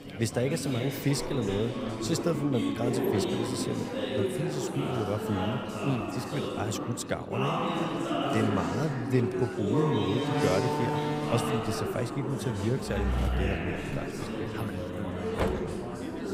hvis der ikke er så mange fisk eller noget, så i stedet for, at man begrænser fiskerne, så siger man, når så skyder vi da bare fugle. Mm. Så skal vi da bare have skudt skaverne, ikke? Det er en meget vendt på måde. de gør det her. Også fordi det ser faktisk ikke ud til at virke særlig meget, det her med at begrænse fiskeriet. Har man... Øh...